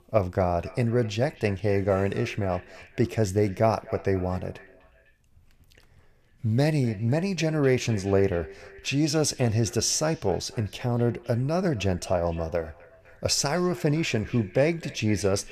of god in rejecting hagar and ishmael because they got what they wanted. Many, many generations later, Jesus and his disciples encountered another Gentile mother, a Syrophoenician who begged Jesus